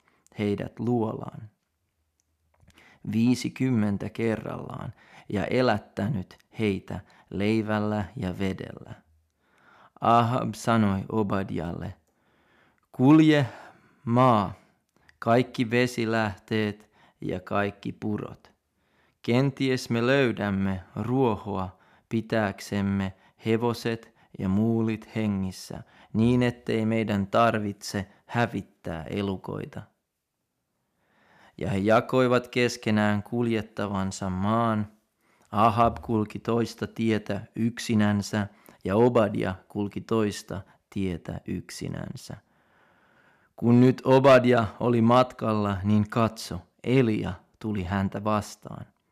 heidät luolaan viisikymmentä kerrallaan ja elättänyt heitä leivällä ja vedellä. Ahab sanoi Obadialle, kulje maa, kaikki vesilähteet ja kaikki purot. Kenties me löydämme ruohoa pitääksemme hevoset ja muulit hengissä, niin ettei meidän tarvitse hävittää elukoita ja he jakoivat keskenään kuljettavansa maan. Ahab kulki toista tietä yksinänsä ja Obadia kulki toista tietä yksinänsä. Kun nyt Obadia oli matkalla, niin katso, Elia tuli häntä vastaan.